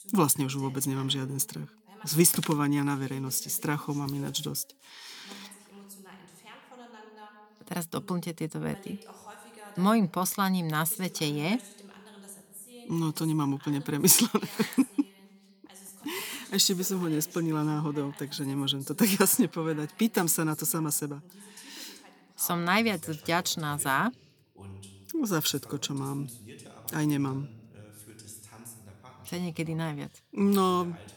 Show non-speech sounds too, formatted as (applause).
Vlastne už vôbec nemám žiaden strach z vystupovania na verejnosti. Strachom mám ináč dosť. Teraz doplňte tieto vety. Mojim poslaním na svete je... No to nemám úplne premyslené. (laughs) Ešte by som ho nesplnila náhodou, takže nemôžem to tak jasne povedať. Pýtam sa na to sama seba. Som najviac vďačná za. Za všetko, čo mám. Aj nemám. To je niekedy najviac. No,